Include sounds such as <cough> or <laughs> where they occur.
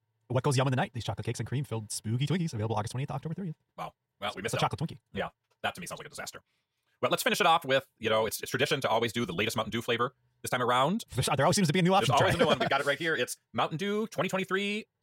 What goes yum in the night? These chocolate cakes and cream filled spooky Twinkies available August twenty eighth to October thirtieth. Wow, well, we missed it's a out. chocolate Twinkie. Yeah, that to me sounds like a disaster. Well, let's finish it off with you know it's it's tradition to always do the latest Mountain Dew flavor. This time around, uh, there always seems to be a new option. There's to always try. <laughs> a new one. We've got it right here. It's Mountain Dew